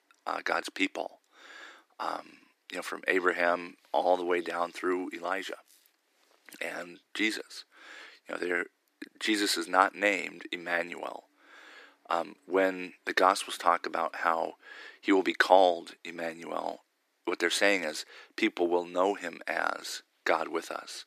uh, god's people. Um, you know, from abraham. All the way down through Elijah and Jesus, you know, Jesus is not named Emmanuel. Um, when the Gospels talk about how he will be called Emmanuel, what they're saying is people will know him as God with us.